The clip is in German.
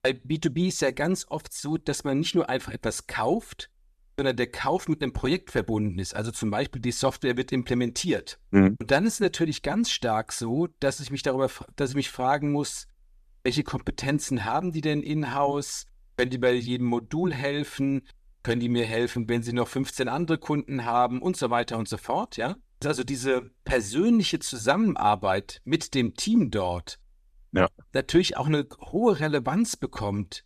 B2B ist ja ganz oft so, dass man nicht nur einfach etwas kauft, sondern der Kauf mit einem Projekt verbunden ist. Also zum Beispiel die Software wird implementiert. Mhm. Und dann ist es natürlich ganz stark so, dass ich, mich darüber, dass ich mich fragen muss, welche Kompetenzen haben die denn in-house, wenn die bei jedem Modul helfen können die mir helfen, wenn sie noch 15 andere Kunden haben und so weiter und so fort, ja? Also diese persönliche Zusammenarbeit mit dem Team dort ja. natürlich auch eine hohe Relevanz bekommt,